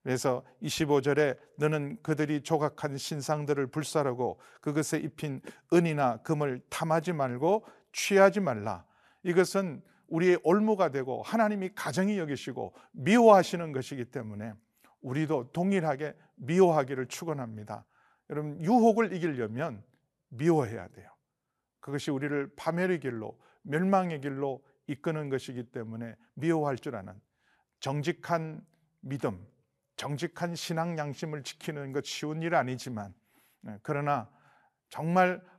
25절에 너는 그들이 조각한 신상들을 불사라고 그것에 입힌 은이나 금을 탐하지 말고 취하지 말라 이것은 우리의 올무가 되고 하나님이 가정이 여기시고 미워하시는 것이기 때문에 우리도 동일하게 미워하기를 추원합니다 여러분 유혹을 이기려면 미워해야 돼요 그것이 우리를 파멸의 길로 멸망의 길로 이끄는 것이기 때문에 미워할 줄 아는 정직한 믿음 정직한 신앙 양심을 지키는 것 쉬운 일 아니지만 그러나 정말